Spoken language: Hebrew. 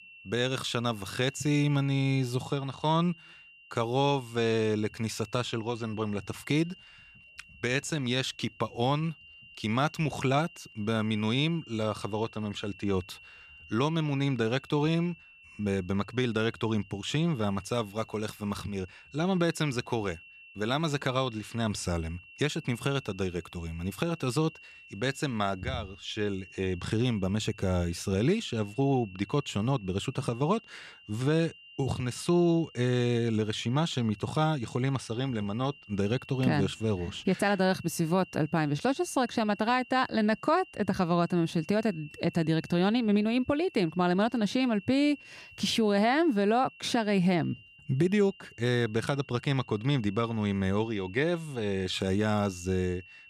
בערך שנה וחצי, אם אני זוכר נכון, קרוב uh, לכניסתה של רוזנברג לתפקיד, בעצם יש קיפאון כמעט מוחלט במינויים לחברות הממשלתיות. לא ממונים דירקטורים, במקביל דירקטורים פורשים והמצב רק הולך ומחמיר. למה בעצם זה קורה? ולמה זה קרה עוד לפני אמסלם? יש את נבחרת הדירקטורים. הנבחרת הזאת היא בעצם מאגר של אה, בכירים במשק הישראלי שעברו בדיקות שונות ברשות החברות ו... הוכנסו אה, לרשימה שמתוכה יכולים השרים למנות דירקטורים ויושבי כן. ראש. יצא לדרך בסביבות 2013, כשהמטרה הייתה לנקות את החברות הממשלתיות, את, את הדירקטוריונים, במינויים פוליטיים. כלומר, למנות אנשים על פי כישוריהם ולא קשריהם. בדיוק. אה, באחד הפרקים הקודמים דיברנו עם אורי יוגב, אה, שהיה אז, אה,